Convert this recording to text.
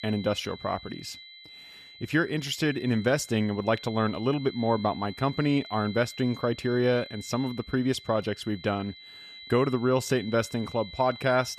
and industrial properties. If you're interested in investing and would like to learn a little bit more about my company, our investing criteria, and some of the previous projects we've done, Go to the Real Estate Investing Club podcast